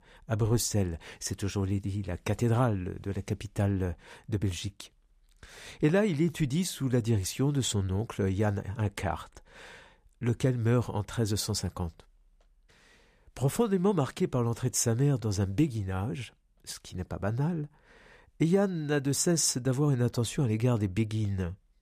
à Bruxelles. C'est aujourd'hui la cathédrale de la capitale de Belgique. Et là, il étudie sous la direction de son oncle, Jan Hincart, lequel meurt en 1350. Profondément marqué par l'entrée de sa mère dans un béguinage, ce qui n'est pas banal, Jan n'a de cesse d'avoir une attention à l'égard des béguines.